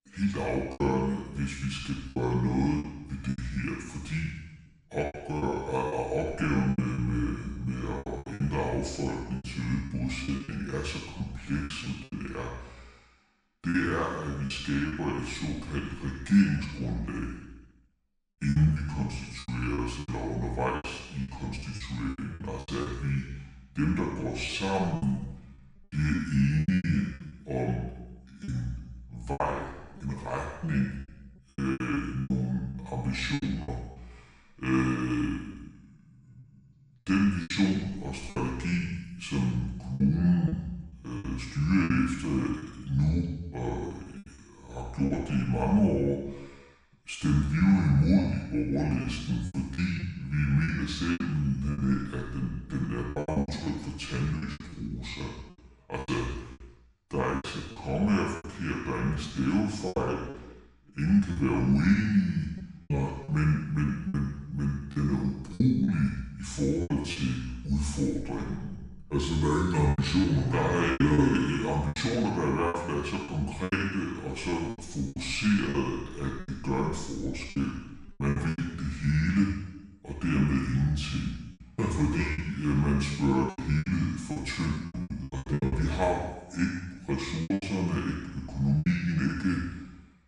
helt afgørende, hvis vi skal gøre noget ved det her, fordi Opgør, eller opgaven med, med, med at ændre affolkning til øget bosætning er så kompleks som den er, det er at vi skaber et såkaldt regeringsgrundlag inden vi konstituerer os eller undervejs i konstitueringen. Altså at vi dem der går sammen, bliver enige om en vej en retning, øh, nogle ambitioner. Øh, den vision og strategi som kommunen øh, styrer efter nu og har gjort det i mange år, stemte vi jo imod i borgerlisten, fordi vi mener selv, at den, den er bare udtryk for tandløs prosa. Altså, der er ikke sat komme af forkert, der er ingen stavefejl, ingen kan være uenige, Nej. Men, men, men, men den er ubrugelig i forhold til udfordringen. Altså, der er ingen ambitioner? Der mener, er ikke der... ambitioner, der i hvert fald er så konkrete og så fokuseret, at det gør en forskel. Man Nej. vil det hele, og dermed ingenting. Fordi man spørger det hele for tyndt ud. Og det, ja. vi har ikke ressourcerne, ikke økonomien, ikke